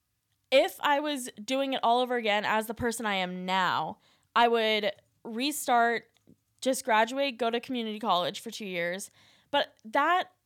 if I was doing it all over again as the person I am now? I would restart, just graduate, go to community college for two years. But that,